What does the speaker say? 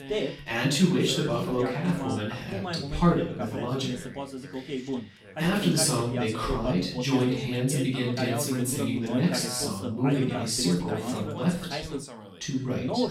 and to which the buffalo calf woman had departed mythologically. After the song, they cried, joined hands, and began dancing and singing the next song, moving in a circle from left to right.